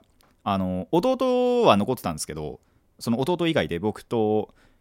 。あのー、弟は残ってたんですけど、その弟以外で僕と